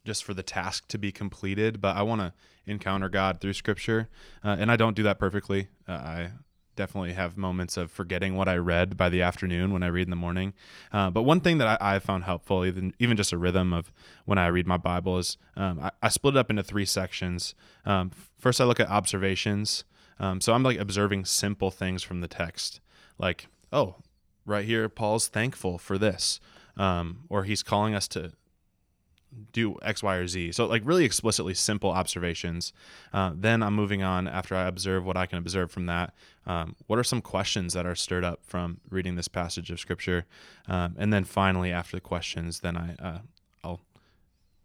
just for the task to be completed but i want to encounter god through scripture uh, and i don't do that perfectly uh, i definitely have moments of forgetting what i read by the afternoon when i read in the morning uh, but one thing that i, I found helpful even, even just a rhythm of when i read my bible is um, I, I split it up into three sections um, first i look at observations um, so i'm like observing simple things from the text like, oh, right here, Paul's thankful for this, um, or he's calling us to do X, Y, or Z. So, like, really explicitly simple observations. Uh, then I'm moving on after I observe what I can observe from that. Um, what are some questions that are stirred up from reading this passage of scripture? Um, and then finally, after the questions, then I uh, I'll